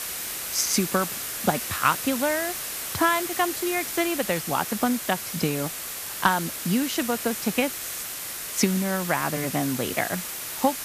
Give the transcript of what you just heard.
super like popular Time to come to New York City, but there's lots of fun stuff to do. Um, you should book those tickets sooner rather than later.